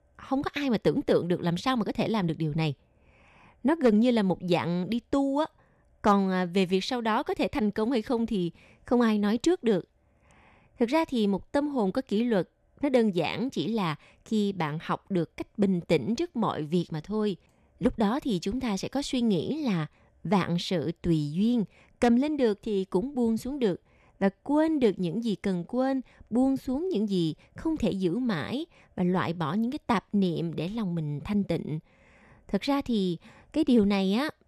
không có ai mà tưởng tượng được làm sao mà có thể làm được điều này nó gần như là một dạng đi tu á còn về việc sau đó có thể thành công hay không thì không ai nói trước được thực ra thì một tâm hồn có kỷ luật nó đơn giản chỉ là khi bạn học được cách bình tĩnh trước mọi việc mà thôi lúc đó thì chúng ta sẽ có suy nghĩ là vạn sự tùy duyên, cầm lên được thì cũng buông xuống được. Và quên được những gì cần quên, buông xuống những gì không thể giữ mãi và loại bỏ những cái tạp niệm để lòng mình thanh tịnh. Thật ra thì cái điều này á,